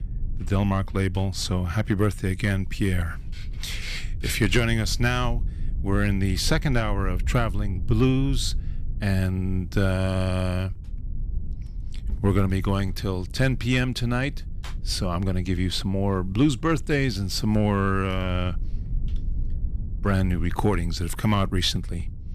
the Delmark label so happy birthday again Pierre. If you're joining us now we're in the second hour of traveling blues. And uh, we're going to be going till 10 p.m. tonight. So I'm going to give you some more blues birthdays and some more uh, brand new recordings that have come out recently.